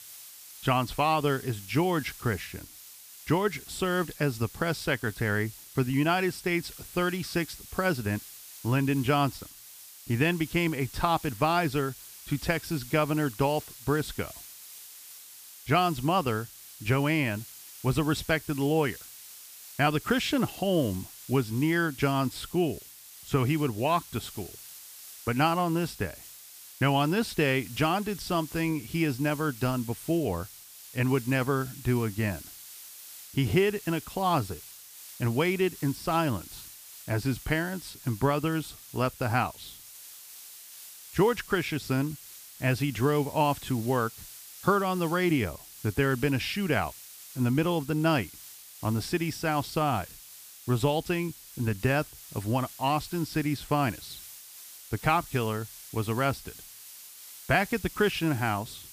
John's father is George Christian. George served as the press secretary for the United States 36th president, Lyndon Johnson. He then became a top advisor. To Texas Governor Dolph Briscoe. John's mother, Joanne, was a respected lawyer. Now, the Christian home was near John's school, so he would walk to school, but not on this day. Now, on this day, John did something he has never done before and would never do again. He hid in a closet and waited in silence as his parents and brothers left the house. George Christensen, as he drove off to work, heard on the radio that there had been a shootout in the middle of the night on the city's south side, resulting in the death of one of Austin City's finest. The cop killer was arrested. Back at the Christian house,